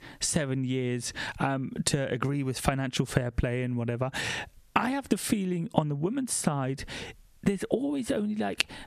seven years um, to agree with financial fair play and whatever. I have the feeling on the women's side, there's always only like